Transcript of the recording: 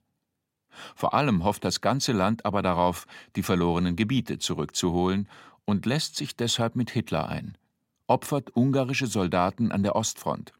Vor allem hofft das ganze Land aber darauf, die verlorenen Gebiete zurückzuholen und lässt sich deshalb mit Hitler ein, opfert ungarische Soldaten an der Ostfront,